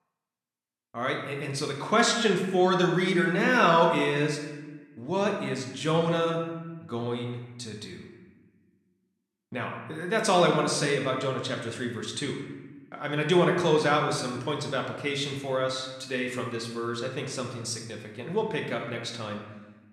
All right, and, and so the question for the reader now is, what is Jonah going to do? Now, that's all I want to say about Jonah chapter three verse two. I mean, I do want to close out with some points of application for us today from this verse. I think something significant, and we'll pick up next time